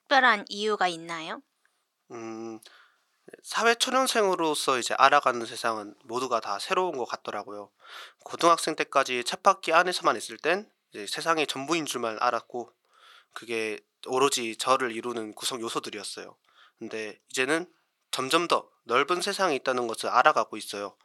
이유가 있나요? 음. 사회 초년생으로서 이제 알아가는 세상은 모두가 다 새로운 것 같더라고요. 고등학생 때까지 차파기 안에서만 있을 땐세상이 전부인 줄만 알았고 그게 오로지 저를 이루는 구성 요소들이었어요. 근데 이제는 점점 더 넓은 세상이 있다는 것을 알아가고 있어요.